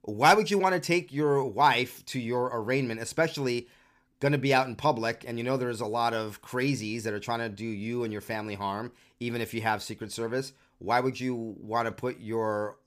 Why would you want to take your wife to your arraignment, especially going to be out in public? And you know, there's a lot of crazies that are trying to do you and your family harm, even if you have Secret Service. Why would you want to put your